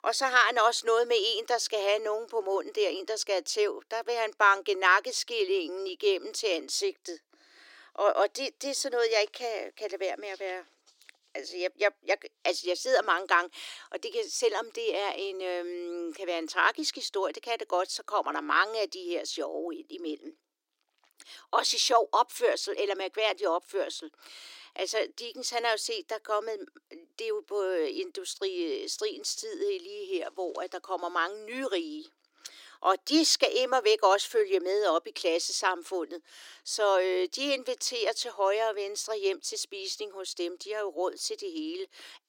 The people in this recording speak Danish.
Og så har han også noget med en, der skal have nogen på munden der. En, der skal have tæv. Der vil han banke nakkeskillingen igennem til ansigtet. Og, og det, det er sådan noget, jeg ikke kan lade være med at være. Altså, jeg, jeg, jeg, altså jeg sidder mange gange. Og det kan, selvom det er en, øhm, kan være en tragisk historie, det kan det godt. Så kommer der mange af de her sjove ind imellem. Også i sjov opførsel, eller mærkværdig opførsel. Altså, Dickens, han har jo set, der er kommet, det er jo på industriens industri, tid lige her, hvor at der kommer mange nyrige. Og de skal emmer væk også følge med op i klassesamfundet. Så øh, de inviterer til højre og venstre hjem til spisning hos dem. De har jo råd til det hele.